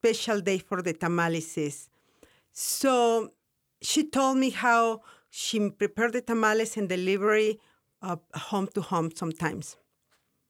day for the tamales is. So she told me how she prepared the tamales in delivery home to home sometimes.